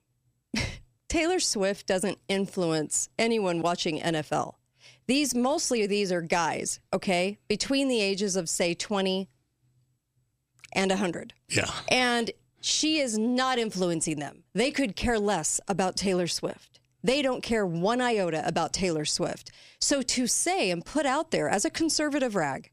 Taylor Swift doesn't influence anyone watching NFL. These mostly these are guys, okay? Between the ages of say 20 and 100. Yeah. And she is not influencing them. They could care less about Taylor Swift. They don't care one iota about Taylor Swift. So to say and put out there as a conservative rag